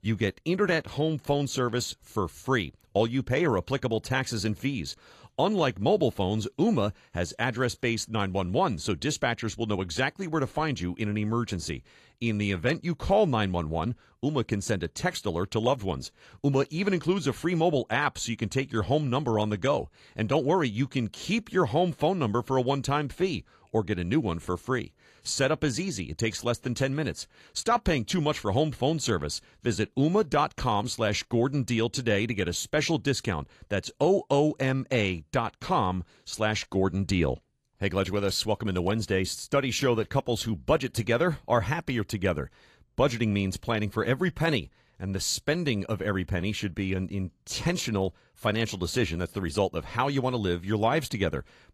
you get internet home phone service for free. All you pay are applicable taxes and fees. Unlike mobile phones, UMA has address based 911, so dispatchers will know exactly where to find you in an emergency. In the event you call 911, UMA can send a text alert to loved ones. UMA even includes a free mobile app so you can take your home number on the go. And don't worry, you can keep your home phone number for a one time fee. Or get a new one for free. Setup is easy, it takes less than 10 minutes. Stop paying too much for home phone service. Visit umacom Gordon Deal today to get a special discount. That's O O M A dot slash Gordon Deal. Hey, glad you with us. Welcome into Wednesday. Studies show that couples who budget together are happier together. Budgeting means planning for every penny. And the spending of every penny should be an intentional financial decision that's the result of how you want to live your lives together.